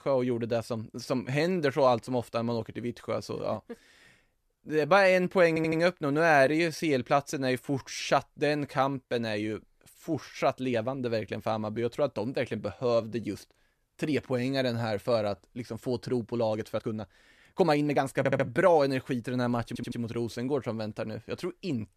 och gjorde det som, som händer så allt som ofta när man åker till Vittsjö, så ja, det är bara en poäng upp nu, nu är det ju, CL-platsen är ju fortsatt, den kampen är ju fortsatt levande verkligen för Hammarby, och jag tror att de verkligen behövde just tre poängar den här för att liksom få tro på laget för att kunna komma in med ganska bra energi till den här matchen mot Rosengård som väntar nu. Jag tror